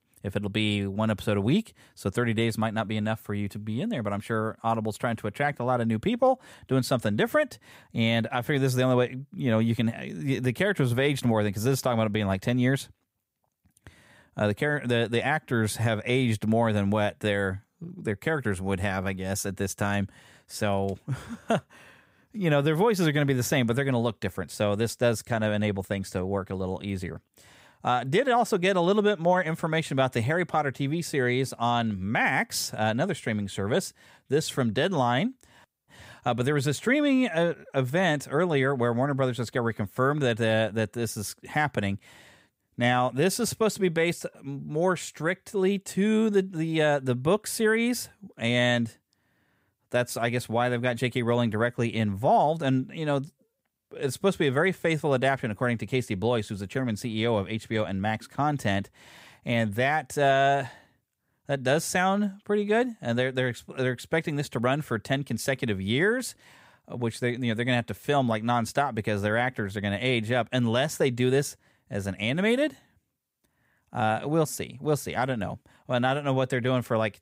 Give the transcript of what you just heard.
if it'll be one episode a week. So 30 days might not be enough for you to be in there, but I'm sure Audible's trying to attract a lot of new people doing something different. And I figure this is the only way you know, you can. The characters have aged more than, because this is talking about it being like 10 years. Uh, the, char- the, the actors have aged more than what their, their characters would have, I guess, at this time. So. You know their voices are going to be the same, but they're going to look different. So this does kind of enable things to work a little easier. Uh, did also get a little bit more information about the Harry Potter TV series on Max, uh, another streaming service. This from Deadline, uh, but there was a streaming uh, event earlier where Warner Brothers Discovery confirmed that uh, that this is happening. Now this is supposed to be based more strictly to the the uh, the book series and that's i guess why they've got j.k rowling directly involved and you know it's supposed to be a very faithful adaption, according to casey Blois, who's the chairman and ceo of hbo and max content and that uh, that does sound pretty good and they're, they're they're expecting this to run for 10 consecutive years which they you know they're going to have to film like nonstop because their actors are going to age up unless they do this as an animated uh we'll see we'll see i don't know well, and i don't know what they're doing for like